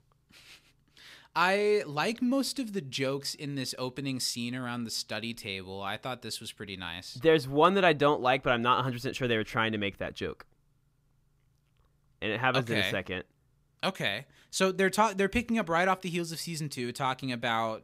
I like most of the jokes in this opening scene around the study table. I thought this was pretty nice. There's one that I don't like, but I'm not 100% sure they were trying to make that joke. And it happens okay. in a second. Okay, so they're ta- They're picking up right off the heels of season two, talking about